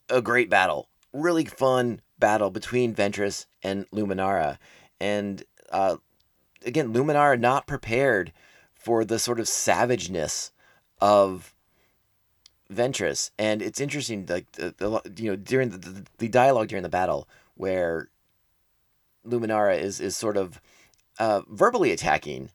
a great battle, really fun battle between Ventress and Luminara. And uh, again, Luminara not prepared for the sort of savageness of Ventress. And it's interesting, like, the, the, you know, during the, the, the dialogue during the battle where Luminara is, is sort of. Uh, verbally attacking